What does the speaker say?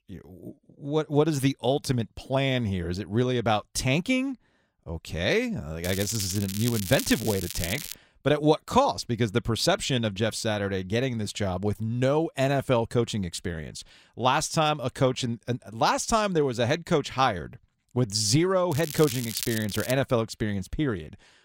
you know, what what is the ultimate plan here? Is it really about tanking? Okay, I guess this is a new inventive way to tank, but at what cost? Because the perception of Jeff Saturday getting this job with no NFL coaching experience—last time a coach, and last time there was a head coach hired with zero head coaching experience or NFL experience—period